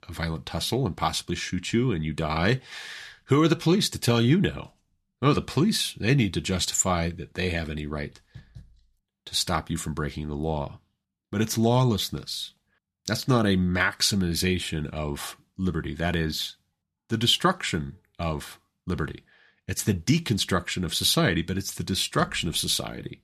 a violent tussle and possibly shoot you and you die? Who are the police to tell you no? Oh, the police, they need to justify that they have any right to stop you from breaking the law. But it's lawlessness. That's not a maximization of liberty. That is the destruction of liberty. It's the deconstruction of society, but it's the destruction of society,